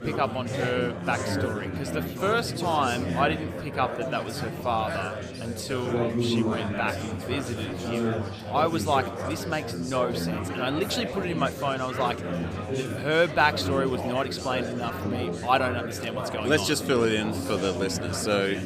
pick up on her backstory because the first time i didn't pick up that that was her father until she went back and visited him i was like this makes no sense and i literally put it in my phone i was like the, her backstory was not explained enough for me i don't understand what's going let's on let's just fill it in for the listener so